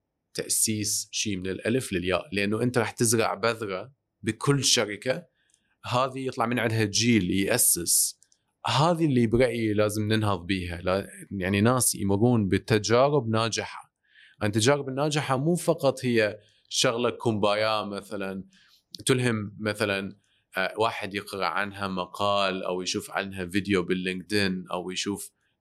تاسيس شيء من الالف للياء لانه انت راح تزرع بذره بكل شركه هذه يطلع من عندها جيل ياسس هذه اللي برايي لازم ننهض بيها يعني ناس يمرون بتجارب ناجحه التجارب الناجحه مو فقط هي شغله كومبايا مثلا تلهم مثلا واحد يقرا عنها مقال او يشوف عنها فيديو باللينكدين او يشوف